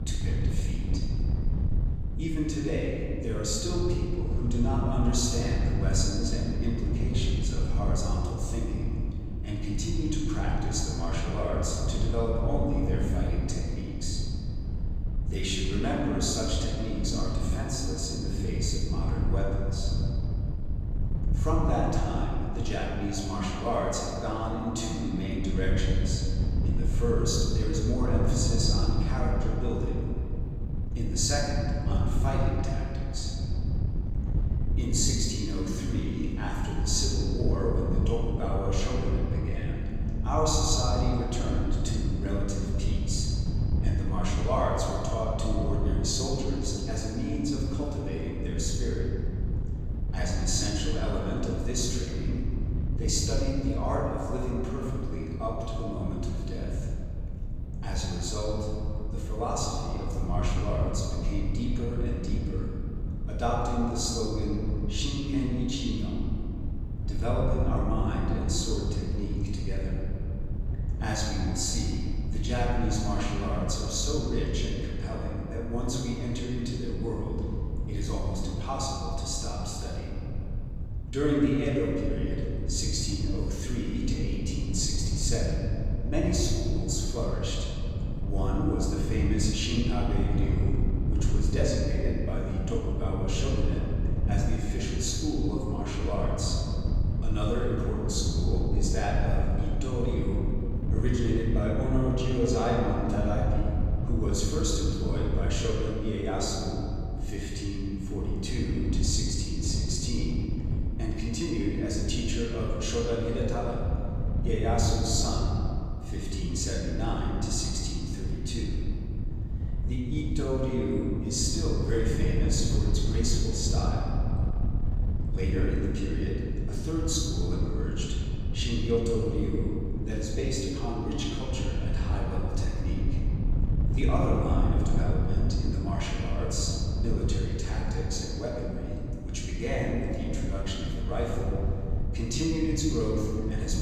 to their defeat. Even today, there are still people who do not understand the lessons and implications of horizontal thinking and continue to practice the martial arts to develop only their fighting techniques. They should remember such techniques are defenseless in the face of modern weapons. From that time, the Japanese martial arts have gone in two main directions. In the first, there is more emphasis on character building. In the second, on fighting tactics. In 1603, after the Civil War, when the Tokugawa shogunate began, our society returned to relative peace, and the martial arts were taught to ordinary soldiers as a means of cultivating their spirit. As an essential element of this training, they studied the art of living perfectly up to the moment of death. As a result, the philosophy of the martial arts became deeper and deeper, adopting the slogan, Shinken Ichinyo, developing our mind and sword technique together. As we will see, the Japanese martial arts are so rich and compelling that once we enter into their world, it is almost impossible to stop studying. During the Edo period, 1603 to 1867, many schools flourished. One was the famous Shinkage Ryu, which was designated by the Tokugawa shogunate as the official school of martial arts. Another important school is that of Ito Ryu, originated by Ono Jirozaimon Taraki, who was first employed by shogun Ieyasu. 1542 to 1616 and continued as a teacher of Shogun Hidetada Ieyasu's son 1579 to 1632 the ito ryu is still very famous for its graceful style later in the period a third school emerged shingyoto ryu that is based upon rich culture and high level technique the other line of development in the martial arts, military tactics and weaponry, which began with the introduction of the rifle, continued its growth and has